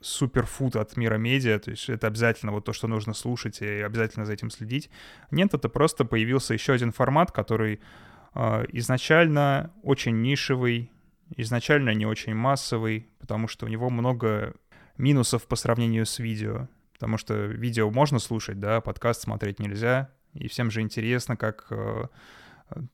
суперфуд от мира медиа, то есть это обязательно вот то, что нужно слушать и обязательно за этим следить. Нет, это просто появился еще один формат, который изначально очень нишевый, изначально не очень массовый, потому что у него много минусов по сравнению с видео, потому что видео можно слушать, да, подкаст смотреть нельзя, и всем же интересно, как uh,